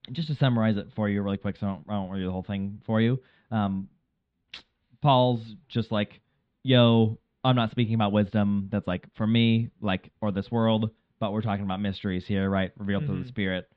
just to summarize it for you, really quick, so I don't, I don't read the whole thing for you. Um, Paul's just like, yo, I'm not speaking about wisdom that's like for me, like, or this world, but we're talking about mysteries here, right? Revealed mm-hmm. through the Spirit.